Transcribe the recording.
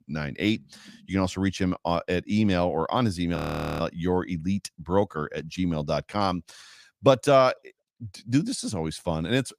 716-570-3298 you can also reach him at email or on his email at your elite broker at gmail.com but uh Dude, this is always fun. And it's,